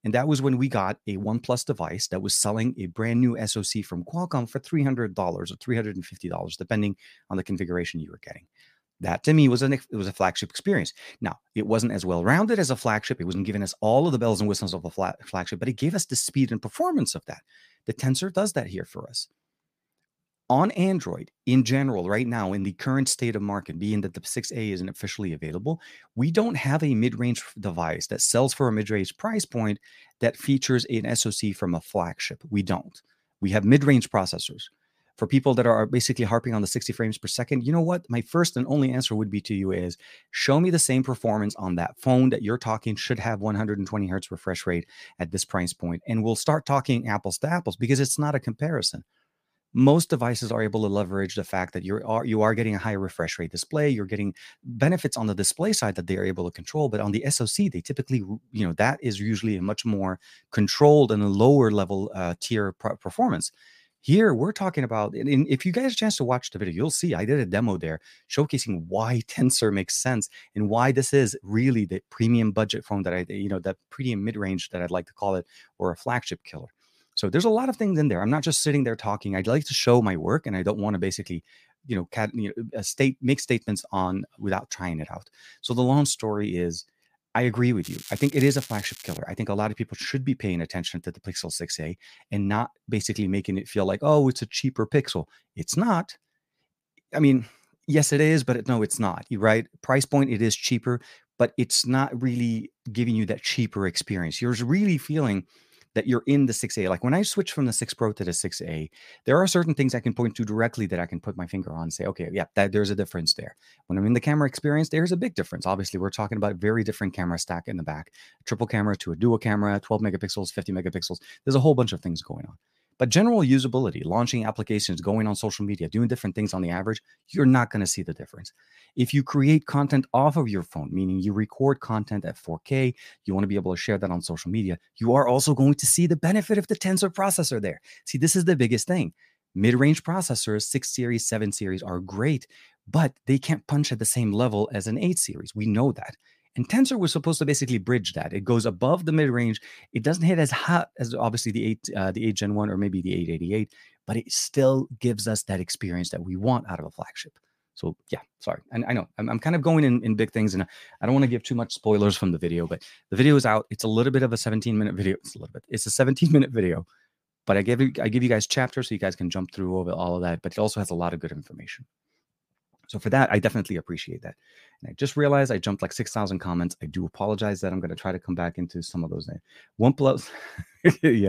and that was when we got a OnePlus device that was selling a brand new SOC from Qualcomm for three hundred dollars or three hundred and fifty dollars depending on the configuration you were getting. That to me was an, it was a flagship experience. Now it wasn't as well rounded as a flagship. It wasn't giving us all of the bells and whistles of a flat flagship, but it gave us the speed and performance of that. The Tensor does that here for us on android in general right now in the current state of market being that the 6a isn't officially available we don't have a mid-range device that sells for a mid-range price point that features an soc from a flagship we don't we have mid-range processors for people that are basically harping on the 60 frames per second you know what my first and only answer would be to you is show me the same performance on that phone that you're talking should have 120 hertz refresh rate at this price point and we'll start talking apples to apples because it's not a comparison most devices are able to leverage the fact that you are, you are getting a higher refresh rate display. You're getting benefits on the display side that they are able to control. But on the SoC, they typically, you know, that is usually a much more controlled and a lower level uh, tier pro- performance. Here we're talking about, and if you guys a chance to watch the video, you'll see I did a demo there showcasing why Tensor makes sense and why this is really the premium budget phone that I, you know, that premium mid range that I'd like to call it or a flagship killer so there's a lot of things in there i'm not just sitting there talking i'd like to show my work and i don't want to basically you know cat you know, state, make statements on without trying it out so the long story is i agree with you i think it is a flagship killer i think a lot of people should be paying attention to the pixel 6a and not basically making it feel like oh it's a cheaper pixel it's not i mean yes it is but no it's not you right price point it is cheaper but it's not really giving you that cheaper experience you're really feeling that you're in the 6A. Like when I switch from the 6 Pro to the 6A, there are certain things I can point to directly that I can put my finger on and say, okay, yeah, that, there's a difference there. When I am in the camera experience, there's a big difference. Obviously, we're talking about a very different camera stack in the back, a triple camera to a dual camera, 12 megapixels, 50 megapixels. There's a whole bunch of things going on. But general usability, launching applications, going on social media, doing different things on the average, you're not going to see the difference. If you create content off of your phone, meaning you record content at 4K, you want to be able to share that on social media, you are also going to see the benefit of the Tensor processor there. See, this is the biggest thing. Mid range processors, six series, seven series, are great, but they can't punch at the same level as an eight series. We know that and tensor was supposed to basically bridge that it goes above the mid range it doesn't hit as hot as obviously the 8 uh, the 8 Gen one or maybe the 888 but it still gives us that experience that we want out of a flagship so yeah sorry and i know i'm, I'm kind of going in in big things and i don't want to give too much spoilers from the video but the video is out it's a little bit of a 17 minute video it's a little bit it's a 17 minute video but i give i give you guys chapters so you guys can jump through over all of that but it also has a lot of good information so for that, I definitely appreciate that. And I just realized I jumped like six thousand comments. I do apologize that I'm going to try to come back into some of those. One plus,